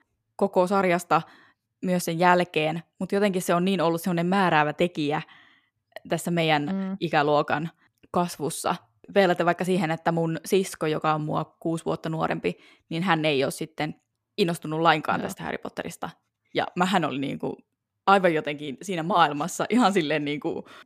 koko sarjasta myös sen jälkeen. Mutta jotenkin se on niin ollut semmoinen määräävä tekijä tässä meidän mm. ikäluokan kasvussa. Veilätä vaikka siihen, että mun sisko, joka on mua kuusi vuotta nuorempi, niin hän ei ole sitten innostunut lainkaan no. tästä Harry Potterista. Ja mähän olin niin kuin aivan jotenkin siinä maailmassa ihan silleen niin kuin